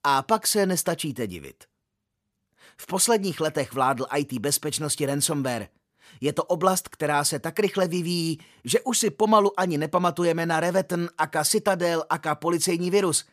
a pak se nestačíte divit. V posledních letech vládl IT bezpečnosti ransomware, je to oblast, která se tak rychle vyvíjí, že už si pomalu ani nepamatujeme na Revetn, aka Citadel, aka policejní virus,